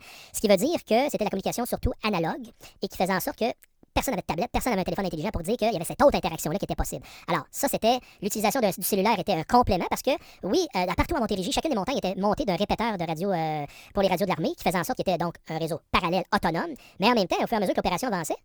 Ce qui veut dire que c'était la communication surtout analogue et qui faisait en sorte que. Personne n'avait de tablette, personne n'avait un téléphone intelligent pour dire qu'il y avait cette autre interaction-là qui était possible. Alors, ça, c'était l'utilisation d'un, du cellulaire était un complément parce que oui, euh, partout à Montérégie, chacune des montagnes était montée d'un répéteur de radio euh, pour les radios de l'armée qui faisait en sorte qu'il était donc un réseau parallèle, autonome. Mais en même temps, au fur et à mesure que l'opération avançait.